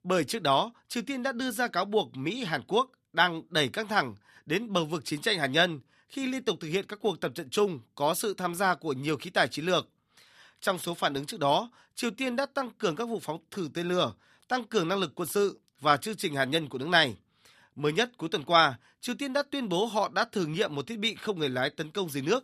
Bởi trước đó, Triều Tiên đã đưa ra cáo buộc Mỹ Hàn Quốc đang đẩy căng thẳng đến bờ vực chiến tranh hạt nhân khi liên tục thực hiện các cuộc tập trận chung có sự tham gia của nhiều khí tài chiến lược. Trong số phản ứng trước đó, Triều Tiên đã tăng cường các vụ phóng thử tên lửa, tăng cường năng lực quân sự và chương trình hạt nhân của nước này mới nhất cuối tuần qua, Triều Tiên đã tuyên bố họ đã thử nghiệm một thiết bị không người lái tấn công dưới nước